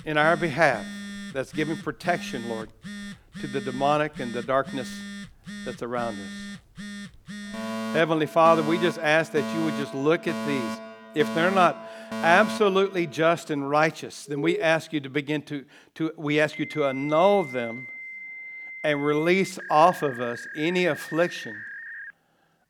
in our behalf that's giving protection lord to the demonic and the darkness that's around us heavenly father we just ask that you would just look at these if they're not absolutely just and righteous then we ask you to begin to, to we ask you to annul them and release off of us any affliction